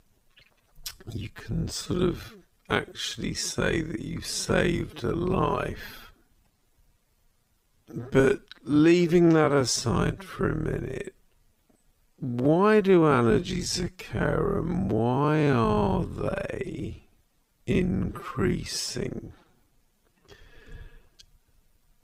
you can sort of actually say that you've saved a life. But leaving that aside for a minute. Why do allergies occur and why are they increasing?